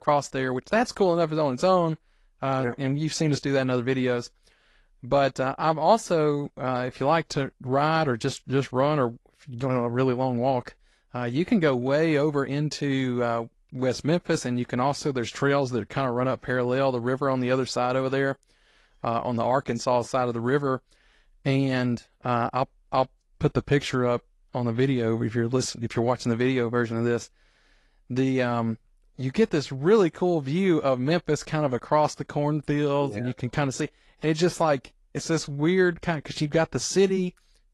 there, which that's cool enough, is on its own. Uh, yeah. And you've seen us do that in other videos. But uh, I've also, uh, if you like to ride or just, just run or if you going on a really long walk, uh, you can go way over into uh, West Memphis. And you can also, there's trails that kind of run up parallel the river on the other side over there uh, on the Arkansas side of the river. And uh, I'll I'll put the picture up. On the video, if you're listening, if you're watching the video version of this, the um, you get this really cool view of Memphis, kind of across the cornfields, yeah. and you can kind of see. And it's just like it's this weird kind because of, you've got the city